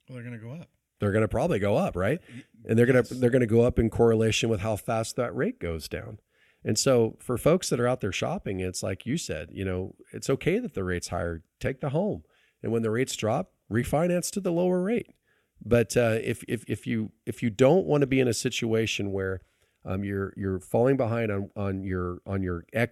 Well they're gonna go up. They're gonna probably go up, right? And they're gonna they're gonna go up in correlation with how fast that rate goes down. And so for folks that are out there shopping, it's like you said, you know, it's okay that the rate's higher. Take the home. And when the rates drop, refinance to the lower rate. But uh, if, if if you if you don't want to be in a situation where um, you're, you're falling behind on, on your on your